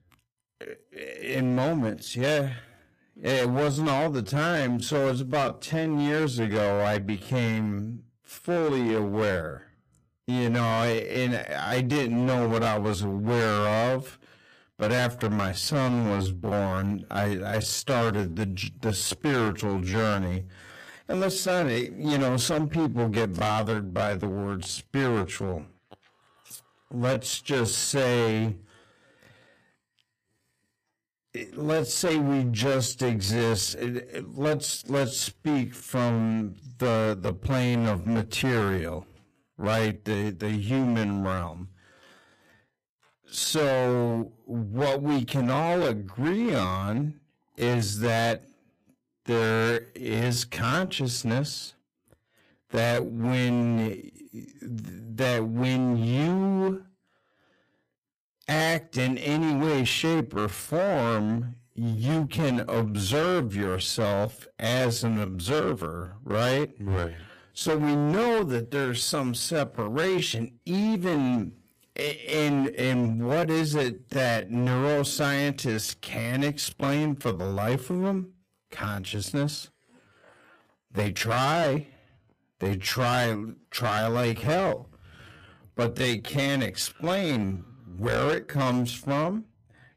In moments, yeah. It wasn't all the time. So it's about ten years ago I became fully aware. You know, and I didn't know what I was aware of, but after my son was born, I, I started the the spiritual journey. And let's not, you know, some people get bothered by the word spiritual. Let's just say, let's say we just exist. Let's let's speak from the the plane of material, right? The the human realm. So what we can all agree on is that there is consciousness. That when that when you. Act in any way, shape or form, you can observe yourself as an observer, right? Right? So we know that there's some separation, even in, in what is it that neuroscientists can explain for the life of them? Consciousness? They try, they try. try like hell, but they can't explain where it comes from.